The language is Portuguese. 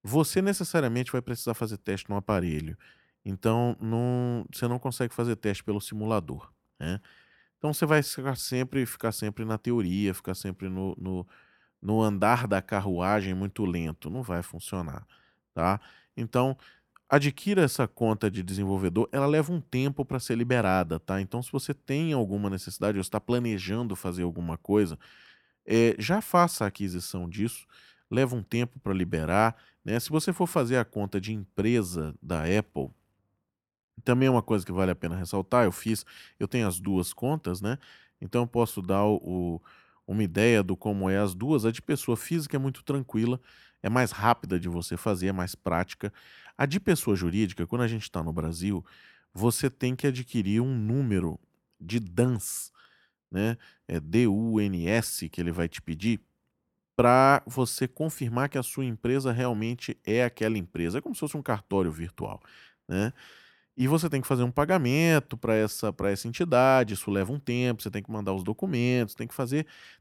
você necessariamente vai precisar fazer teste no aparelho então não, você não consegue fazer teste pelo simulador né então você vai ficar sempre ficar sempre na teoria ficar sempre no, no no andar da carruagem, muito lento. Não vai funcionar, tá? Então, adquira essa conta de desenvolvedor. Ela leva um tempo para ser liberada, tá? Então, se você tem alguma necessidade ou está planejando fazer alguma coisa, é, já faça a aquisição disso. Leva um tempo para liberar. né Se você for fazer a conta de empresa da Apple, também é uma coisa que vale a pena ressaltar. Eu fiz, eu tenho as duas contas, né? Então, eu posso dar o... Uma ideia do como é as duas. A de pessoa física é muito tranquila, é mais rápida de você fazer, é mais prática. A de pessoa jurídica, quando a gente está no Brasil, você tem que adquirir um número de DANS, né? É D-U-N-S que ele vai te pedir para você confirmar que a sua empresa realmente é aquela empresa. É como se fosse um cartório virtual, né? E você tem que fazer um pagamento para essa, essa entidade, isso leva um tempo, você tem que mandar os documentos, tem que fazer,